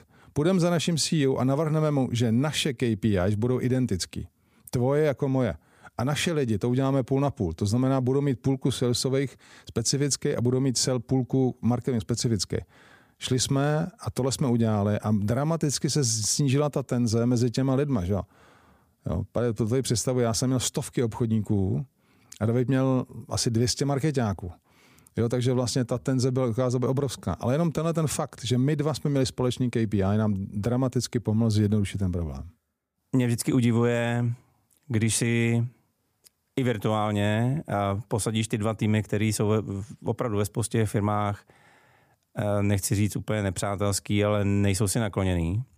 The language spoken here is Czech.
Půjdeme za naším CEO a navrhneme mu, že naše KPI budou identické. Tvoje jako moje. A naše lidi, to uděláme půl na půl. To znamená, budou mít půlku salesových specifické a budou mít cel půlku marketing specifické. Šli jsme a tohle jsme udělali a dramaticky se snížila ta tenze mezi těma lidma, že jo. Pane, to tady představu, já jsem měl stovky obchodníků a David měl asi 200 marketáků. Jo, takže vlastně ta tenze byla ukázal obrovská. Ale jenom tenhle ten fakt, že my dva jsme měli společný KPI, nám dramaticky pomohl zjednodušit ten problém. Mě vždycky udivuje, když si i virtuálně posadíš ty dva týmy, které jsou opravdu ve spoustě firmách, nechci říct úplně nepřátelský, ale nejsou si nakloněný